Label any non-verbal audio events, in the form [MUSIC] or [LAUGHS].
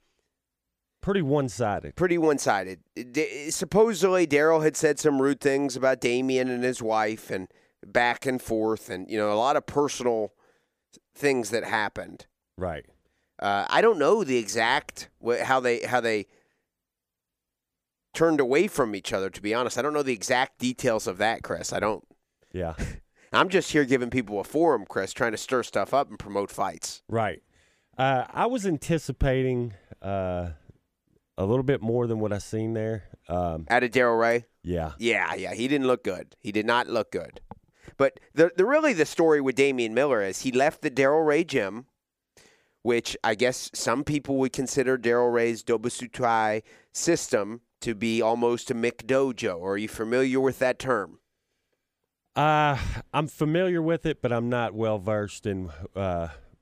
pretty one-sided pretty one-sided supposedly daryl had said some rude things about damien and his wife and back and forth and you know a lot of personal things that happened right uh, i don't know the exact wh- how they how they turned away from each other to be honest i don't know the exact details of that chris i don't yeah [LAUGHS] i'm just here giving people a forum chris trying to stir stuff up and promote fights right uh, i was anticipating uh... A little bit more than what I've seen there. Um, Out of Daryl Ray? Yeah. Yeah, yeah. He didn't look good. He did not look good. But the, the really, the story with Damian Miller is he left the Daryl Ray gym, which I guess some people would consider Daryl Ray's Dobusutai system to be almost a McDojo. Or are you familiar with that term? Uh, I'm familiar with it, but I'm not well versed in uh,